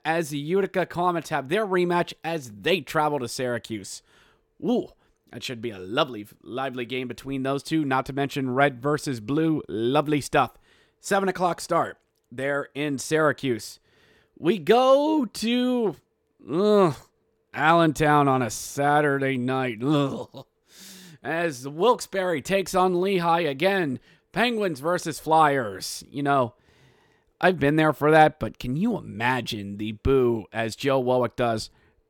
as the Utica Comets have their rematch as they travel to Syracuse. Ooh, that should be a lovely, lively game between those two, not to mention red versus blue. Lovely stuff. Seven o'clock start. They're in Syracuse. We go to ugh, Allentown on a Saturday night ugh. as Wilkes-Barre takes on Lehigh again. Penguins versus Flyers. You know, I've been there for that, but can you imagine the boo as Joe Wowick does?